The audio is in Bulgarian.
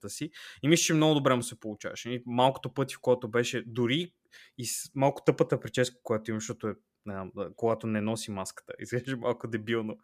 си. И мисля, че много добре му се получаваше. Малкото пъти, в което беше, дори и малко тъпата прическа, която има, защото е... Не знам, да, когато не носи маската. Изглежда малко дебилно.